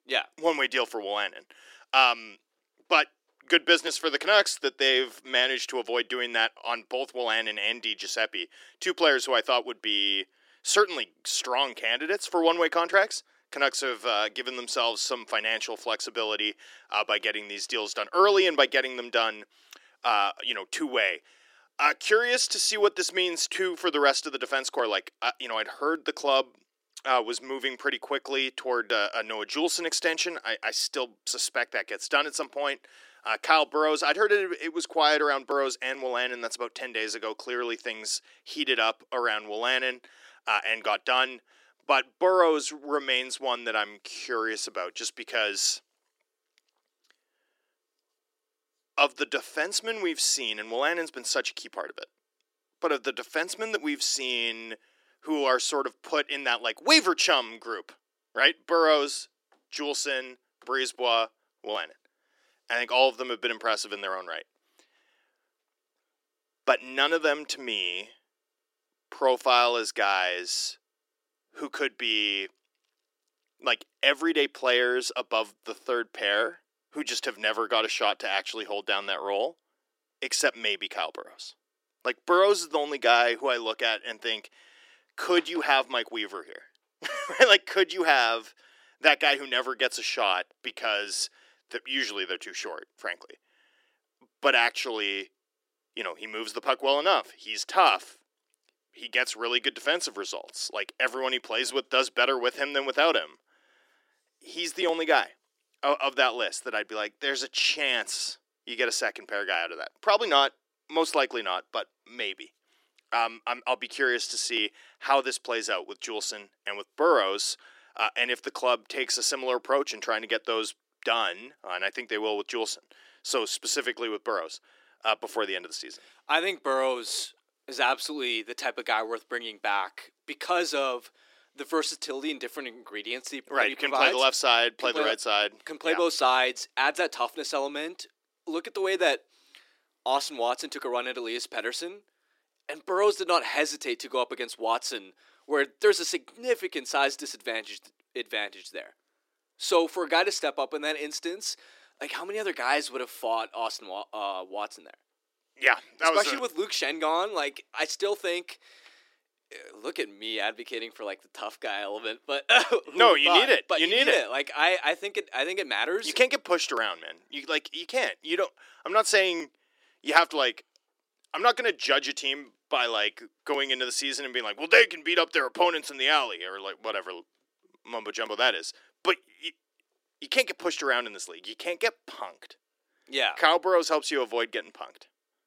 yeah, one way deal for Will Um but good business for the Canucks that they've managed to avoid doing that on both Willan and Andy Giuseppe, two players who I thought would be certainly strong candidates for one-way contracts. Canucks have uh, given themselves some financial flexibility uh, by getting these deals done early and by getting them done, uh, you know, two-way. Uh, curious to see what this means too, for the rest of the defense core. Like, uh, you know, I'd heard the club uh, was moving pretty quickly toward uh, a Noah Juleson extension. I-, I still suspect that gets done at some point. Uh, Kyle Burrows, I'd heard it, it was quiet around Burrows and Willannon. That's about 10 days ago. Clearly, things heated up around Willannon uh, and got done. But Burrows remains one that I'm curious about just because of the defensemen we've seen, and Willannon's been such a key part of it. But of the defensemen that we've seen who are sort of put in that like waiver chum group, right? Burrows, Juleson, Brisebois, Willannon. I think all of them have been impressive in their own right. But none of them to me profile as guys who could be like everyday players above the third pair who just have never got a shot to actually hold down that role except maybe Kyle Burrows. Like Burrows is the only guy who I look at and think could you have Mike Weaver here? right? Like could you have that guy who never gets a shot because that usually they're too short, frankly. but actually, you know, he moves the puck well enough. he's tough. he gets really good defensive results. like everyone he plays with does better with him than without him. he's the only guy of, of that list that i'd be like, there's a chance you get a second pair guy out of that. probably not. most likely not. but maybe. Um, I'm, i'll be curious to see how this plays out with juleson and with burrows. Uh, and if the club takes a similar approach in trying to get those. Done, and I think they will with Juleson. So, specifically with Burroughs uh, before the end of the season. I think Burroughs is absolutely the type of guy worth bringing back because of the versatility and different ingredients. That he, right. You he can provides. play the left side, play, play the right side. Can play yeah. both sides, adds that toughness element. Look at the way that Austin Watson took a run at Elias Peterson, and Burroughs did not hesitate to go up against Watson, where there's a significant size disadvantage Advantage there. So for a guy to step up in that instance, like how many other guys would have fought Austin uh, Watson there? Yeah, that especially was a- with Luke Shengon. Like I still think, look at me advocating for like the tough guy element. But no, you thought? need it. But you need it. it. Like I, I think it. I think it matters. You can't get pushed around, man. You like you can't. You don't. I'm not saying you have to like. I'm not going to judge a team by like going into the season and being like, well, they can beat up their opponents in the alley or like whatever mumbo jumbo that is. But you, you can't get pushed around in this league. You can't get punked. Yeah, Kyle Burrows helps you avoid getting punked.